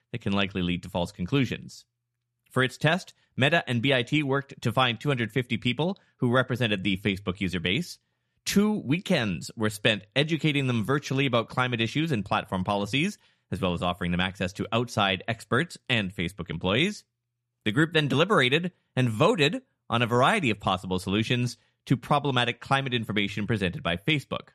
that can likely lead to false conclusions. For its test, Meta and BIT worked to find 250 people who represented the Facebook user base. Two weekends were spent educating them virtually about climate issues and platform policies, as well as offering them access to outside experts and Facebook employees. The group then deliberated and voted on a variety of possible solutions to problematic climate information presented by Facebook.